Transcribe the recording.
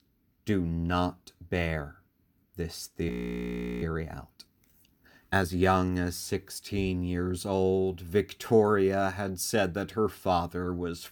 do not bear this theory out. As young as 16 years old, Victoria had said that her father was